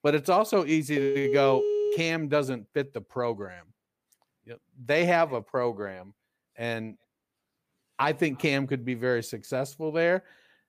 But it's also easy to go, Cam doesn't fit the program. Yep. They have a program. And I think Cam could be very successful there.